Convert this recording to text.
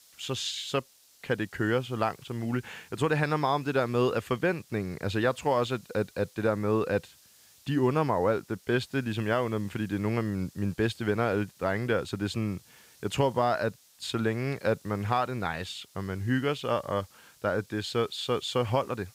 så, så kan det køre så langt som muligt Jeg tror det handler meget om det der med at forventningen, altså jeg tror også at, at, at det der med, at de under mig jo alt det bedste, ligesom jeg under dem, fordi det er nogle af mine, mine bedste venner, og alle de drenge der så det er sådan, jeg tror bare at så længe, at man har det nice, og man hygger sig, og der er det, så, så, så, holder det.